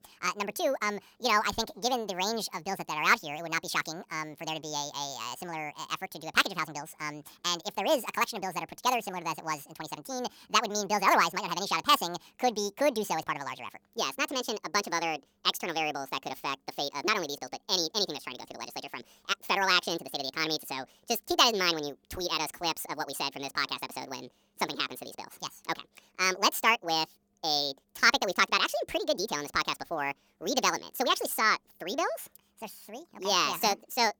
Uh, Number two. um, you know, I think given the range of bills that, that are out here, it would not be shocking um, for there to be a, a, a similar effort to do a package of housing bills. Um, and if there is a collection of bills that are put together similar to that as it was in 2017, that would mean bills that otherwise might not have any shot of passing could be could do so as part of a larger effort. Yes, not to mention a bunch of other. External variables that could affect the fate of not only these bills but any anything that's trying to go through the legislature, from federal action to the state of the economy. To, so, just keep that in mind when you tweet at us clips of what we said from this podcast episode when something happens to these bills. Yes. Okay. Um, let's start with a topic that we've talked about actually in pretty good detail on this podcast before: redevelopment. So we actually saw three bills. There's three, okay. yeah, yeah. So, uh-huh. so